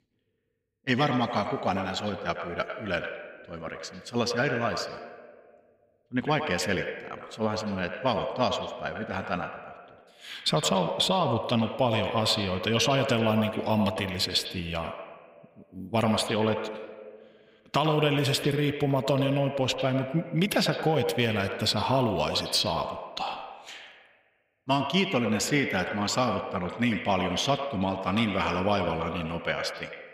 Ei varmaankaan kukaan enää soita ja pyydä Ylen toimariksi, mutta sellaisia erilaisia. On niin vaikea selittää, mutta se on vähän semmoinen, että vau, taas uusi päivä, mitä tänään tapahtuu. Sä oot saavuttanut paljon asioita, jos ajatellaan niin kuin ammatillisesti ja varmasti olet taloudellisesti riippumaton ja noin poispäin, mutta mitä sä koet vielä, että sä haluaisit saavuttaa? Mä oon kiitollinen siitä, että mä oon saavuttanut niin paljon sattumalta niin vähällä vaivalla niin nopeasti,